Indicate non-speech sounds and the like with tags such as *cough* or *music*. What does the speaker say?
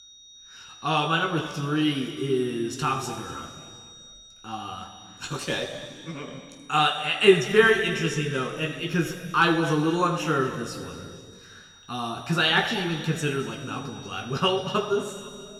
Uh, my number three is Tom Segura. Uh okay. *laughs* uh it's very interesting though, and because I was a little unsure of this one. Because uh, I actually even considered like Malcolm Gladwell on this,